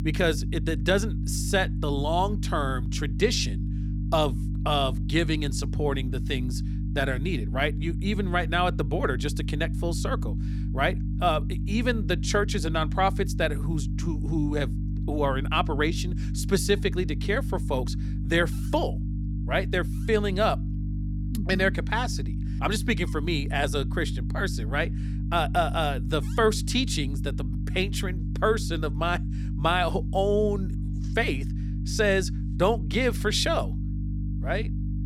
Because it, it doesn't set the long term tradition. Of, of giving and supporting the things that are needed, right? You even right now at the border, just to connect full circle, right? Uh, even the churches and nonprofits that who's who have who are in operation specifically to care for folks, they're full, right? They're filling up mm-hmm. in their capacity. I'm just speaking for me as a Christian person, right? Uh, uh, uh, the first teachings that the patron person of my my own faith says: don't give for show. Right?